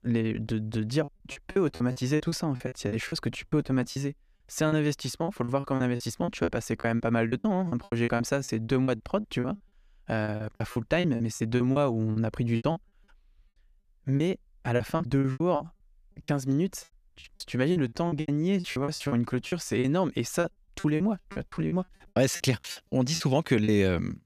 les, de, de dire, tu peux automatiser tout ça, en fait, il y a des choses que tu peux automatiser. C'est un investissement, il faut le voir comme un investissement, tu vas passer quand même pas mal de temps. Hein. Un projet comme ça, c'est deux mois de prod, tu vois. Euh, pas full-time, mais c'est deux mois où on a pris du temps. Mais à la fin, deux jours, 15 minutes, tu imagines le temps gagné, tu vois, sur une clôture, c'est énorme. Et ça tous les mois tu as tous les mois ouais c'est clair on dit souvent que les,